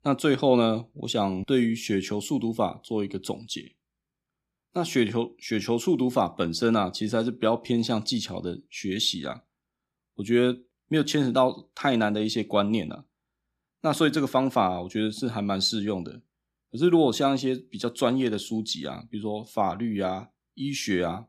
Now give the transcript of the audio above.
那最后呢，我想对于雪球速读法做一个总结。那雪球雪球速读法本身啊，其实还是比较偏向技巧的学习啊，我觉得没有牵扯到太难的一些观念啊。那所以这个方法、啊，我觉得是还蛮适用的。可是如果像一些比较专业的书籍啊，比如说法律啊。医学啊